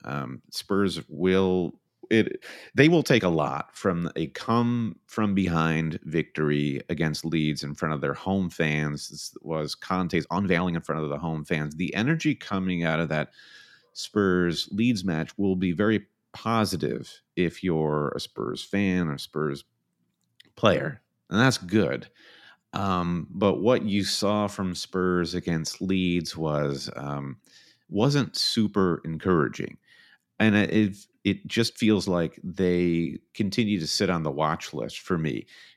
Um, Spurs will it, they will take a lot from a come from behind victory against Leeds in front of their home fans. This was Conte's unveiling in front of the home fans? The energy coming out of that Spurs Leeds match will be very positive if you're a Spurs fan or Spurs player, and that's good. Um, but what you saw from Spurs against Leeds was um, wasn't super encouraging, and it it just feels like they continue to sit on the watch list for me.